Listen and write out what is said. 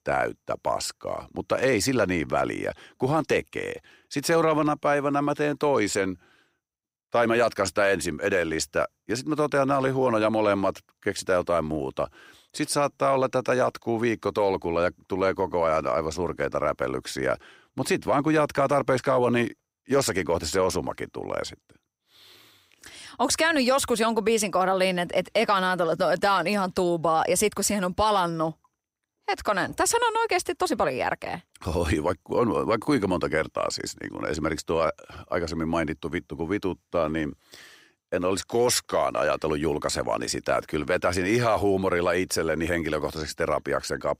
täyttä paskaa, mutta ei sillä niin väliä, kunhan tekee. Sitten seuraavana päivänä mä teen toisen, tai mä jatkan sitä ensin edellistä. Ja sitten mä totean, että nämä oli huonoja molemmat, keksitään jotain muuta. Sitten saattaa olla, että tätä jatkuu viikko tolkulla ja tulee koko ajan aivan surkeita räpelyksiä. Mutta sitten vaan kun jatkaa tarpeeksi kauan, niin jossakin kohtaa se osumakin tulee sitten. Onko käynyt joskus jonkun biisin kohdalla niin, että et ekaan että tämä on ihan tuubaa, ja sitten kun siihen on palannut, Hetkonen, tässä on oikeasti tosi paljon järkeä. Oi, vaikka, on, vaikka kuinka monta kertaa siis, niin kun esimerkiksi tuo aikaisemmin mainittu vittu kun vituttaa, niin en olisi koskaan ajatellut julkaisevani sitä, että kyllä vetäisin ihan huumorilla itselleen henkilökohtaiseksi terapiaksen